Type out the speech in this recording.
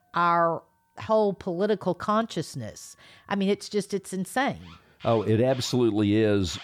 our whole political consciousness. I mean it's just it's insane.: Oh, it absolutely is,